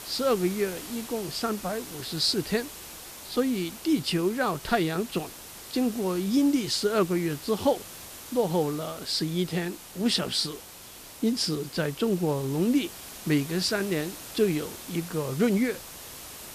十二个月一共三百五十四天。所以，地球绕太阳转，经过阴历十二个月之后，落后了十一天五小时。因此，在中国农历每隔三年就有一个闰月